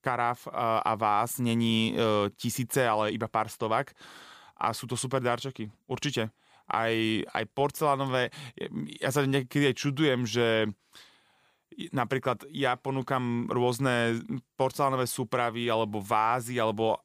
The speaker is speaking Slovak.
karaf a vás není tisíce, ale iba pár stovák. A sú to super darčaky, určite. Aj, aj porcelánové. Ja sa niekedy aj čudujem, že napríklad ja ponúkam rôzne porcelánové súpravy alebo vázy alebo